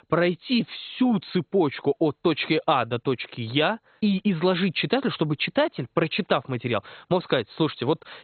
пройти всю цепочку от точки А до точки Я и изложить читателю, чтобы читатель, прочитав материал, мог сказать, слушайте, вот